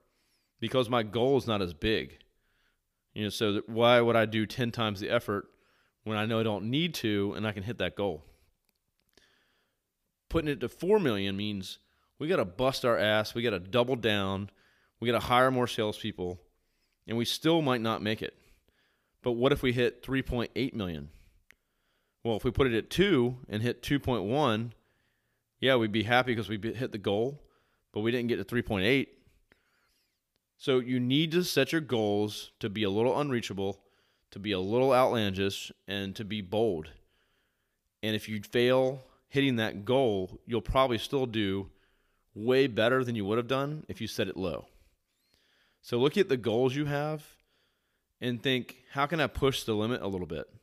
because my goal is not as big. You know, so why would I do ten times the effort when I know I don't need to and I can hit that goal? Putting it to four million means we got to bust our ass, we got to double down, we got to hire more salespeople, and we still might not make it. But what if we hit three point eight million? Well, if we put it at two and hit two point one, yeah, we'd be happy because we hit the goal, but we didn't get to three point eight. So, you need to set your goals to be a little unreachable, to be a little outlandish, and to be bold. And if you fail hitting that goal, you'll probably still do way better than you would have done if you set it low. So, look at the goals you have and think how can I push the limit a little bit?